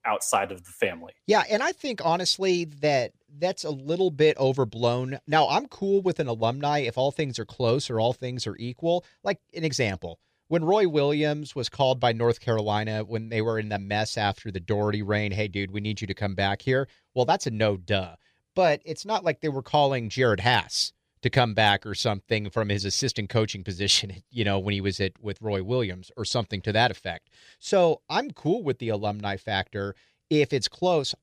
outside of the family. Yeah. And I think honestly that that's a little bit overblown. Now, I'm cool with an alumni if all things are close or all things are equal. Like an example, when Roy Williams was called by North Carolina when they were in the mess after the Doherty reign, hey, dude, we need you to come back here. Well, that's a no duh. But it's not like they were calling Jared Hass. To come back or something from his assistant coaching position, you know, when he was at with Roy Williams or something to that effect. So I'm cool with the alumni factor if it's close.